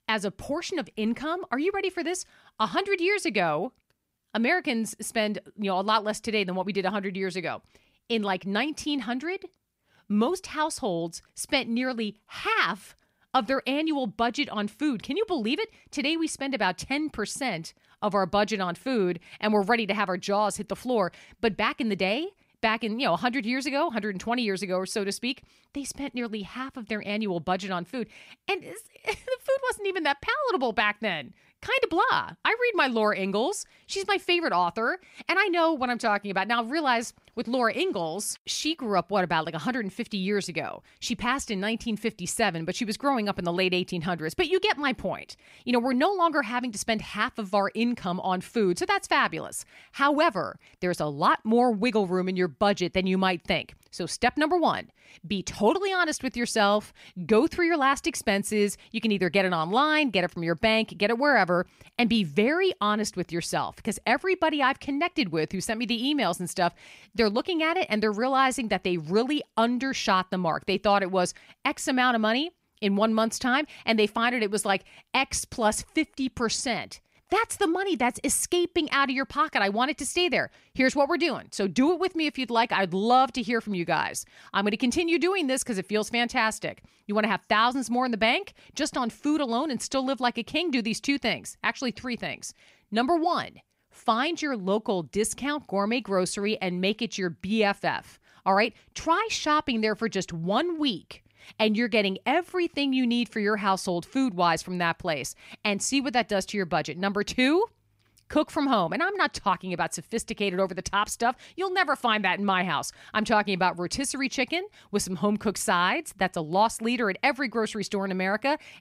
as a portion of income are you ready for this A 100 years ago Americans spend you know a lot less today than what we did a 100 years ago in like 1900 most households spent nearly half of their annual budget on food. Can you believe it? Today we spend about 10% of our budget on food and we're ready to have our jaws hit the floor. But back in the day, back in, you know, 100 years ago, 120 years ago, or so to speak, they spent nearly half of their annual budget on food. And it's, it's, the food wasn't even that palatable back then. Kind of blah. I read my Laura Ingalls. She's my favorite author. And I know what I'm talking about. Now I realize, with Laura Ingalls, she grew up what about like 150 years ago? She passed in 1957, but she was growing up in the late 1800s. But you get my point. You know, we're no longer having to spend half of our income on food, so that's fabulous. However, there's a lot more wiggle room in your budget than you might think. So step number one: be totally honest with yourself. Go through your last expenses. You can either get it online, get it from your bank, get it wherever, and be very honest with yourself. Because everybody I've connected with who sent me the emails and stuff, they they're looking at it and they're realizing that they really undershot the mark they thought it was x amount of money in one month's time and they find it it was like x plus 50% that's the money that's escaping out of your pocket i want it to stay there here's what we're doing so do it with me if you'd like i'd love to hear from you guys i'm going to continue doing this because it feels fantastic you want to have thousands more in the bank just on food alone and still live like a king do these two things actually three things number one Find your local discount gourmet grocery and make it your BFF. All right. Try shopping there for just one week and you're getting everything you need for your household food wise from that place and see what that does to your budget. Number two, cook from home. And I'm not talking about sophisticated, over the top stuff. You'll never find that in my house. I'm talking about rotisserie chicken with some home cooked sides. That's a lost leader at every grocery store in America.